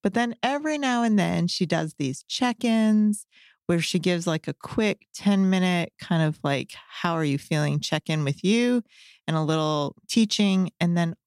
but then every now and then she does these check-ins where she gives like a quick 10 minute kind of like, how are you feeling? check in with you and a little teaching. And then